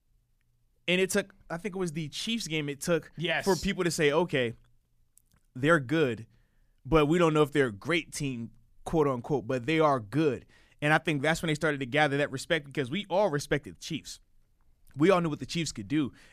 And it took, I think it was the Chiefs game. It took yes. for people to say, okay, they're good, but we don't know if they're a great team, quote unquote. But they are good. And I think that's when they started to gather that respect because we all respected the Chiefs. We all knew what the Chiefs could do.